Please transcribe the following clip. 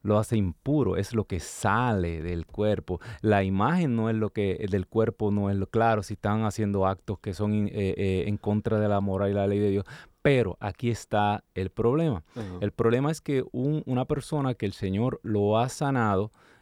lo hace impuro, es lo que sale del cuerpo, la imagen no es lo que del cuerpo no es lo claro, si están haciendo actos que son in, eh, eh, en contra de la moral y la ley de Dios. Pero aquí está el problema. Uh-huh. El problema es que un, una persona que el Señor lo ha sanado